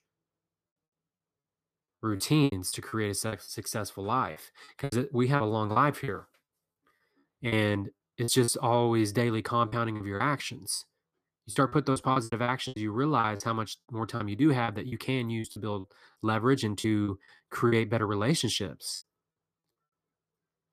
routines to create a successful life because we have a long life here and it's just always daily compounding of your actions you start put those positive actions you realize how much more time you do have that you can use to build leverage and to create better relationships